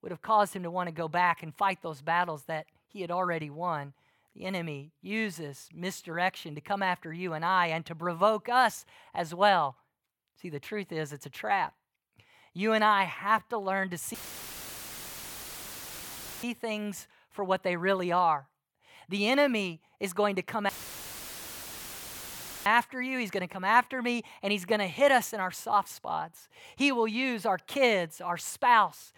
would have caused him to want to go back and fight those battles that. He had already won. The enemy uses misdirection to come after you and I and to provoke us as well. See, the truth is, it's a trap. You and I have to learn to see things for what they really are. The enemy is going to come after you, he's going to come after me, and he's going to hit us in our soft spots. He will use our kids, our spouse,